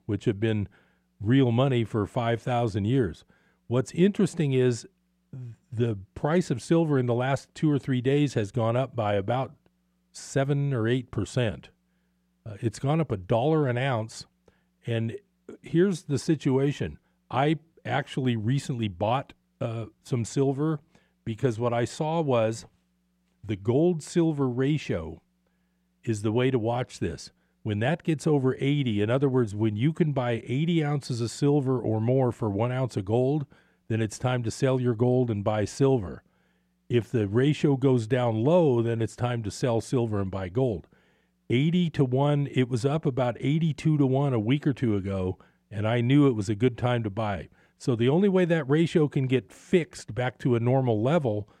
which have been real money for 5000 years. What's interesting is the price of silver in the last 2 or 3 days has gone up by about 7 or 8%. Uh, it's gone up a dollar an ounce and Here's the situation. I actually recently bought uh, some silver because what I saw was the gold silver ratio is the way to watch this. When that gets over 80, in other words, when you can buy 80 ounces of silver or more for one ounce of gold, then it's time to sell your gold and buy silver. If the ratio goes down low, then it's time to sell silver and buy gold. 80 to 1. It was up about 82 to 1 a week or two ago, and I knew it was a good time to buy. So, the only way that ratio can get fixed back to a normal level